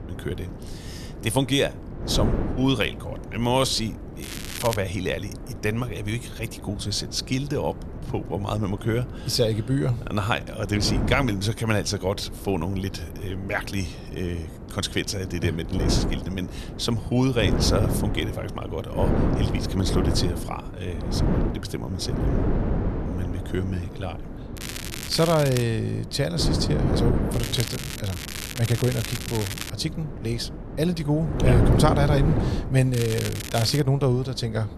man kører det. Det fungerer som hovedregel godt. Men må også sige, for at være helt ærlig, i Danmark er vi jo ikke rigtig gode til at sætte skilte op på, hvor meget man må køre. Især ikke i byer. Nej, og det vil sige, en gang imellem, så kan man altså godt få nogle lidt øh, mærkelige øh, konsekvenser af det ja. der med den læse skilte, men som hovedregel, så fungerer det faktisk meget godt, og heldigvis kan man slå det til at fra, øh, så man det bestemmer man selv, om om man vil køre med eller ej. Så er der øh, til sidst her, altså for at teste, altså man kan gå ind og kigge på artiklen, læse. Alle de gode ja. øh, kommentarer, der er derinde. Men øh, der er sikkert nogen derude, der tænker,